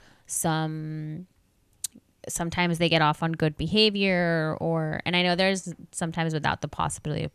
some sometimes they get off on good behavior or and i know there's sometimes without the possibility of